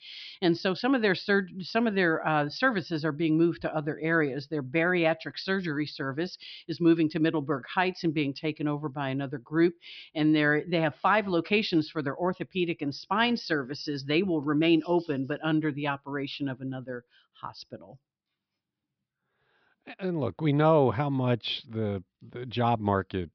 and so some of their sur- some of their uh, services are being moved to other areas. Their bariatric surgery service is moving to Middleburg Heights and being taken over by another group. And there they have five locations for their orthopedic and spine services. They will remain open, but under the the operation of another hospital. And look, we know how much the, the job market